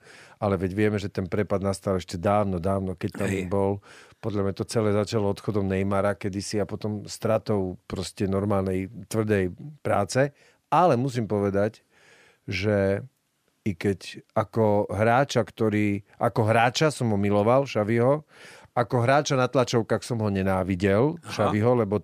ale veď vieme, že ten prepad nastal ešte dávno, dávno, keď tam aj. bol. Podľa mňa to celé začalo odchodom Neymara kedysi a potom stratou proste normálnej tvrdej práce, ale musím povedať, že keď ako hráča, ktorý, ako hráča som ho miloval, Šaviho, ako hráča na tlačovkách som ho nenávidel, šaviho, lebo